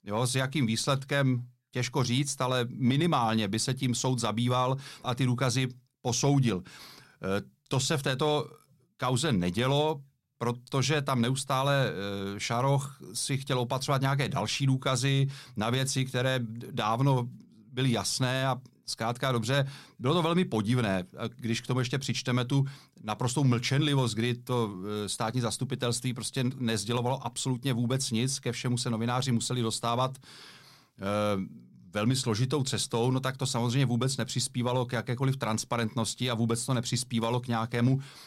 Jo, s jakým výsledkem, těžko říct, ale minimálně by se tím soud zabýval a ty důkazy posoudil. To se v této kauze nedělo, protože tam neustále Šaroch si chtěl opatřovat nějaké další důkazy na věci, které dávno byly jasné a zkrátka dobře, bylo to velmi podivné, když k tomu ještě přičteme tu naprostou mlčenlivost, kdy to státní zastupitelství prostě nezdělovalo absolutně vůbec nic, ke všemu se novináři museli dostávat uh, velmi složitou cestou, no tak to samozřejmě vůbec nepřispívalo k jakékoliv transparentnosti a vůbec to nepřispívalo k nějakému